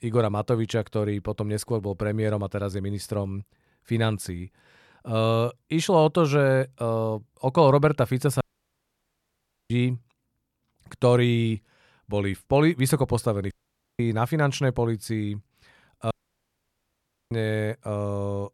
Igora Matoviča, ktorý potom neskôr bol premiérom a teraz je ministrom financií. Uh, išlo o to, že uh, okolo Roberta Fica sa ľudí, ktorí boli v poli vysoko postavení polícii, na finančnej polícii uh, vlastne uh,